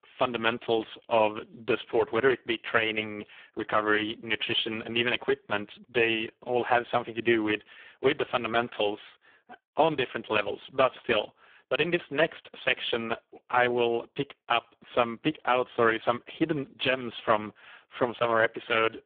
fundamentals of the sport whether it be training recovery nutrition and even equipment they all have something to do with with the fundamentals on different levels, but still. But in this next section, I will pick up some pick out, sorry, some hidden gems from from some of our episode,